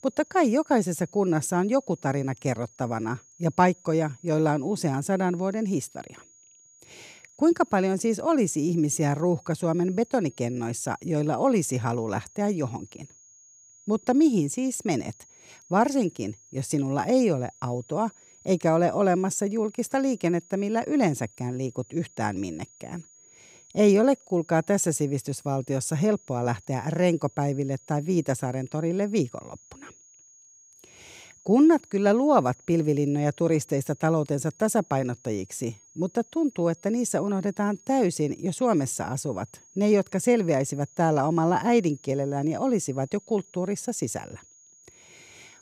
Mutta kai jokaisessa kunnassa on joku tarina kerrottavana ja paikkoja, joilla on usean sadan vuoden historia. Kuinka paljon siis olisi ihmisiä ruuhka Suomen betonikennoissa, joilla olisi halu lähteä johonkin? Mutta mihin siis menet? Varsinkin, jos sinulla ei ole autoa, eikä ole olemassa julkista liikennettä, millä yleensäkään liikut yhtään minnekään. Ei ole, kuulkaa, tässä sivistysvaltiossa helppoa lähteä Renkopäiville tai Viitasaaren torille viikonloppuna. Kunnat kyllä luovat pilvilinnoja turisteista taloutensa tasapainottajiksi, mutta tuntuu, että niissä unohdetaan täysin jo Suomessa asuvat. Ne, jotka selviäisivät täällä omalla äidinkielellään ja olisivat jo kulttuurissa sisällä.